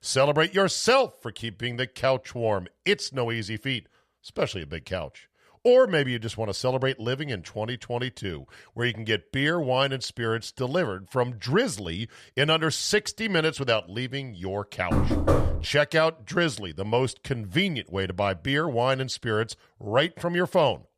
Celebrate yourself for keeping the couch warm. It's no easy feat, especially a big couch. Or maybe you just want to celebrate living in 2022, where you can get beer, wine, and spirits delivered from Drizzly in under 60 minutes without leaving your couch check out drizzly the most convenient way to buy beer wine and spirits right from your phone